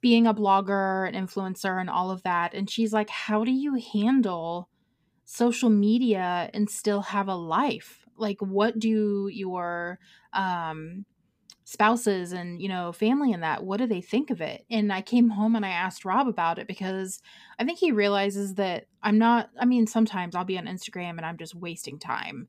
being a blogger and influencer and all of that. And she's like, how do you handle social media and still have a life? Like what do your, um, Spouses and you know, family, and that, what do they think of it? And I came home and I asked Rob about it because I think he realizes that I'm not. I mean, sometimes I'll be on Instagram and I'm just wasting time.